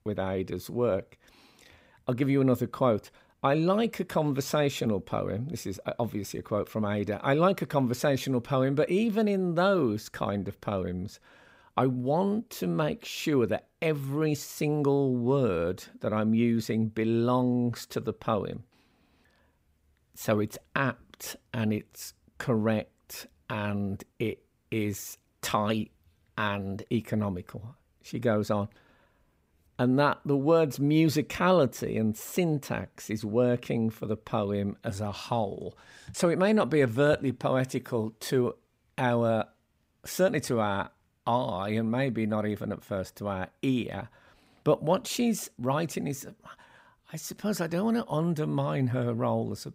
with Ada's work. I'll give you another quote. I like a conversational poem. This is obviously a quote from Ada. I like a conversational poem, but even in those kind of poems, I want to make sure that every single word that I'm using belongs to the poem. So it's apt and it's correct and it is tight and economical, she goes on. And that the word's musicality and syntax is working for the poem as a whole. So it may not be overtly poetical to our, certainly to our, I and maybe not even at first to our ear, but what she's writing is—I suppose I don't want to undermine her role as a,